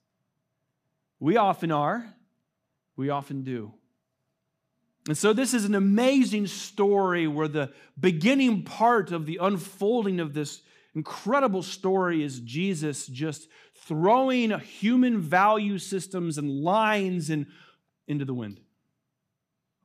We often are, we often do. And so, this is an amazing story where the beginning part of the unfolding of this incredible story is Jesus just throwing human value systems and lines in, into the wind.